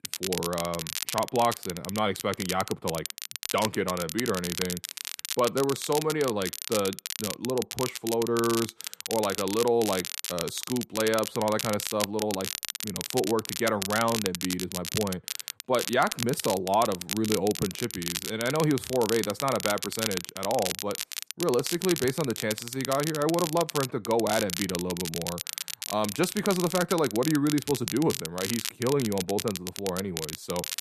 for um, shot blocks and I'm not expecting Jakob to like dunk it on Embiid or anything but there were so many of like the, the little push floaters or like a little like uh, scoop layups and all that kind of stuff little like you know, footwork to get around and beat is my point. But Yak missed a lot of really open chippies, and I know he was four of eight. That's not a bad percentage at all. But realistically, based on the chances he got here, I would have loved for him to go at and beat a little bit more. Um, just because of the fact that, like, what are you really supposed to do with him, right? He's killing you on both ends of the floor, anyways So,